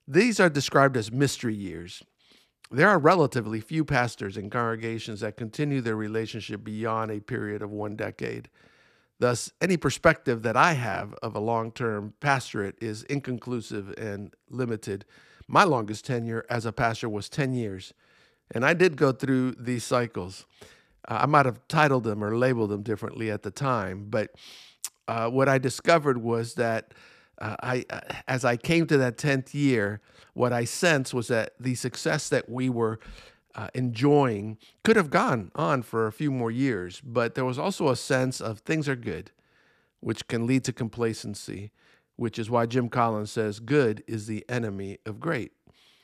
These are described as mystery years. There are relatively few pastors in congregations that continue their relationship beyond a period of one decade. Thus, any perspective that I have of a long term pastorate is inconclusive and limited. My longest tenure as a pastor was 10 years. And I did go through these cycles. Uh, I might have titled them or labeled them differently at the time, but uh, what I discovered was that. Uh, I, uh, as I came to that tenth year, what I sensed was that the success that we were uh, enjoying could have gone on for a few more years. But there was also a sense of things are good, which can lead to complacency, which is why Jim Collins says good is the enemy of great.